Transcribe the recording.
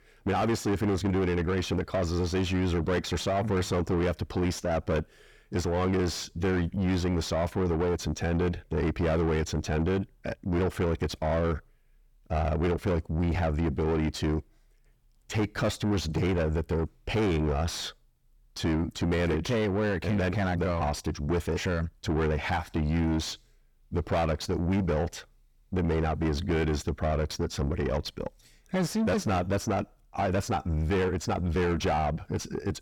i mean obviously if anyone's going to do an integration that causes us issues or breaks our software mm-hmm. or something we have to police that but as long as they're using the software the way it's intended the api the way it's intended we don't feel like it's our uh, we don't feel like we have the ability to take customers data that they're paying us to to manage okay where it can kind of go hostage with it sure. to where they have to use the products that we built that may not be as good as the products that somebody else built that's like- not that's not I, that's not their it's not their job it's it's